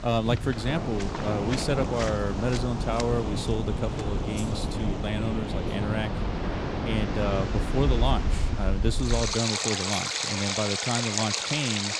Uh, like for example, uh, we set up our MetaZone Tower. We sold a couple of games to landowners like Anorak. And uh, before the launch, uh, this was all done before the launch. And then by the time the launch came,